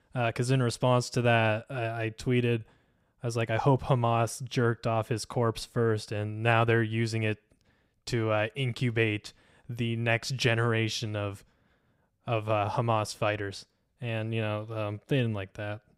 because uh, in response to that, I, I tweeted, I was like, I hope Hamas jerked off his corpse first, and now they're using it to uh, incubate the next generation of, of uh, Hamas fighters, and you know um, they didn't like that.